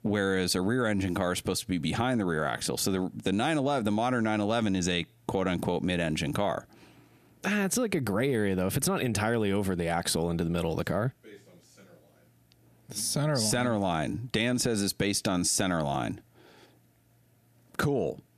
whereas a rear engine car is supposed to be behind the rear axle. So the the nine eleven the modern nine eleven is a quote unquote mid engine car. Ah, it's like a gray area though, if it's not entirely over the axle into the middle of the car. Center line. center line. Dan says it's based on center line. Cool.